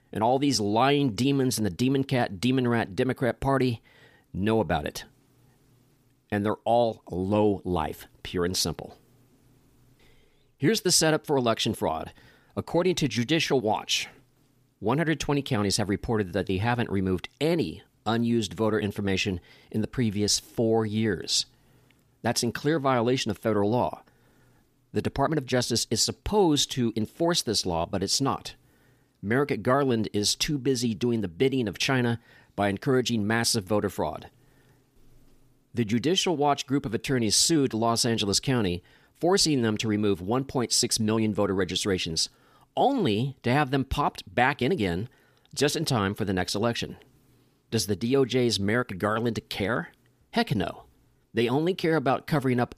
And all these lying demons in the Demon Cat, Demon Rat Democrat Party know about it. And they're all low life, pure and simple. Here's the setup for election fraud. According to Judicial Watch, 120 counties have reported that they haven't removed any. Unused voter information in the previous four years. That's in clear violation of federal law. The Department of Justice is supposed to enforce this law, but it's not. Merrick Garland is too busy doing the bidding of China by encouraging massive voter fraud. The Judicial Watch group of attorneys sued Los Angeles County, forcing them to remove 1.6 million voter registrations, only to have them popped back in again just in time for the next election. Does the DOJ's Merrick Garland care? Heck no. They only care about covering up